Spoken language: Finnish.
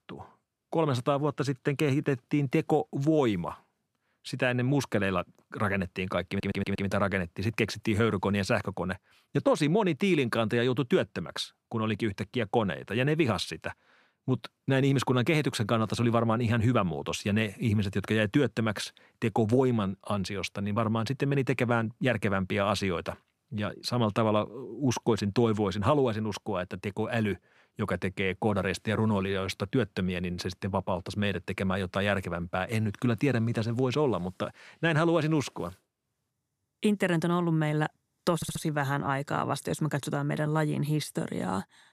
300 vuotta sitten kehitettiin tekovoima. Sitä ennen muskeleilla rakennettiin kaikki, mitä rakennettiin. Sitten keksittiin höyrykone ja sähkökone. Ja tosi moni tiilinkantaja joutui työttömäksi, kun olikin yhtäkkiä koneita ja ne vihasi sitä. Mutta näin ihmiskunnan kehityksen kannalta se oli varmaan ihan hyvä muutos. Ja ne ihmiset, jotka jäivät työttömäksi tekovoiman ansiosta, niin varmaan sitten meni tekemään järkevämpiä asioita. Ja samalla tavalla uskoisin, toivoisin, haluaisin uskoa, että tekoäly, joka tekee koodareista ja runoilijoista työttömiä, niin se sitten vapauttaisi meidät tekemään jotain järkevämpää. En nyt kyllä tiedä, mitä se voisi olla, mutta näin haluaisin uskoa. Internet on ollut meillä tosi vähän aikaa vasta, jos me katsotaan meidän lajin historiaa.